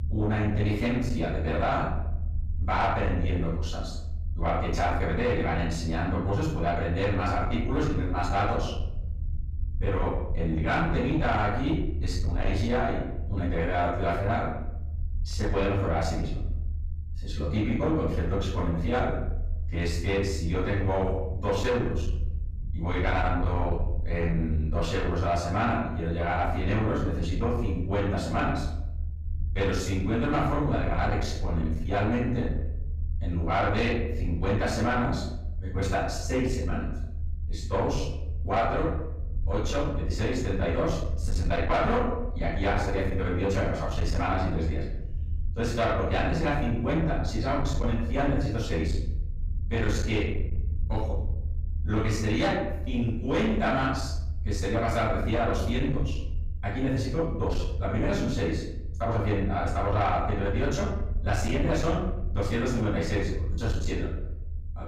una inteligencia de verdad va aprendiendo cosas. Igual que ChatGPT le van enseñando cosas, puede aprender más artículos y tener más datos. Pero el gran temita aquí es que una AGI una integridad ciudad-general, se puede mejorar a sí misma. Eso es lo típico, el concepto exponencial, que es que si yo tengo 2 euros y voy ganando 2 eh, euros a la semana y quiero llegar a 100 euros, necesito 50 semanas. Pero si encuentro una fórmula de ganar exponencialmente, en lugar de 50 semanas, me cuesta 6 semanas. Es 2, 4, 8, 16, 32, 64... Y aquí ya sería 128, había pasado 6 semanas y 3 días. Entonces, claro, lo que antes era 50, si es algo exponencial, necesito 6. Pero es que, ojo, lo que sería 50 más, que sería pasar de 100 a 200, aquí necesito 2. La primera son 6. Estamos, estamos a 128. La siguiente ya son 256. De hecho, son 7. ¿no?